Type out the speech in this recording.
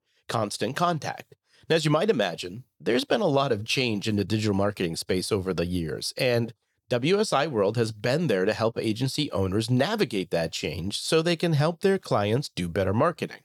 constant contact. And as you might imagine, there's been a lot of change in the digital marketing space over the years, and WSI World has been there to help agency owners navigate that change so they can help their clients do better marketing.